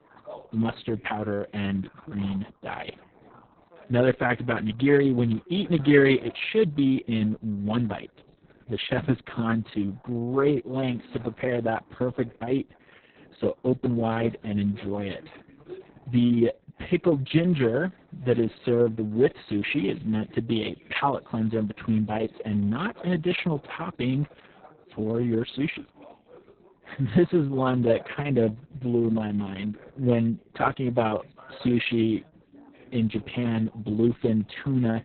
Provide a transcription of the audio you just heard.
mustard powder and green dye. Another fact about nigiri, when you eat nigiri, it should be in one bite. The chef has gone to great lengths to prepare that perfect bite. So open wide and enjoy it. The pickled ginger that is served with sushi is meant to be a palate cleanser in between bites and not an additional topping for your sushi. This is one that kind of blew my mind. When talking about sushi in Japan, bluefin tuna